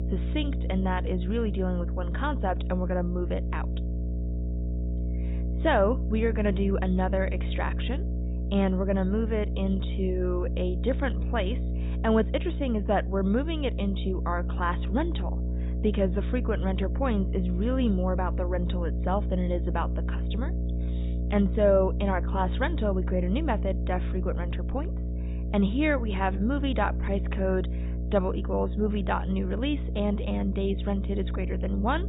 succinct and that is really dealing with one concept, and we're going to move it out. So, we are going to do another extraction, and we're going to move it into a different place. And what's interesting is that we're moving it into our class rental. Because the frequent renter points is really more about the rental itself than it is about the customer. And so in our class rental, we create a new method, def frequent renter points. And here we have movie.price code double equals release and and days rented is greater than one.